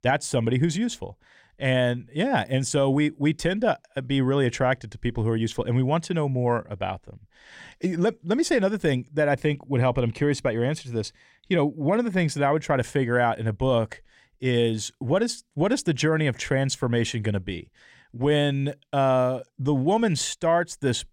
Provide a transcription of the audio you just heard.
That's somebody who's useful, and yeah, and so we we tend to be really attracted to people who are useful, and we want to know more about them. Let, let me say another thing that I think would help, and I'm curious about your answer to this. You know, one of the things that I would try to figure out in a book is what is what is the journey of transformation going to be when uh, the woman starts this